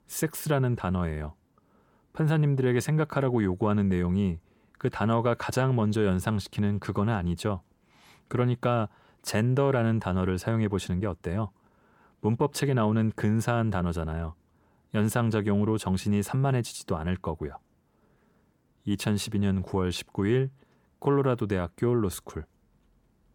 섹스라는 단어예요. 판사님들에게 생각하라고 요구하는 내용이 그 단어가 가장 먼저 연상시키는 그거는 아니죠. 그러니까 젠더라는 단어를 사용해 보시는 게 어때요? 문법책에 나오는 근사한 단어잖아요. 연상작용으로 정신이 산만해지지도 않을 거고요. 2012년 9월 19일 콜로라도 대학교 올로스쿨.